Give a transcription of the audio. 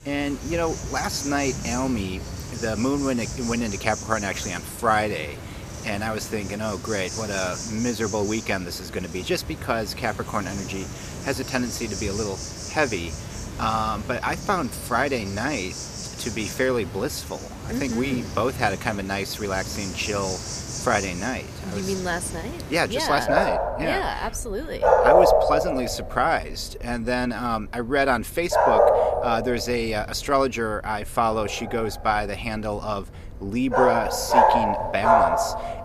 And, you know, last night Elmy, the moon went went into Capricorn actually on Friday. And I was thinking, oh, great, what a miserable weekend this is going to be, just because Capricorn energy has a tendency to be a little heavy. Um, but I found Friday night to be fairly blissful. I mm-hmm. think we both had a kind of a nice, relaxing, chill. Friday night. I you was, mean last night? Yeah, just yeah. last night. Yeah. yeah, absolutely. I was pleasantly surprised, and then um, I read on Facebook. Uh, there's a, a astrologer I follow. She goes by the handle of Libra Seeking Balance,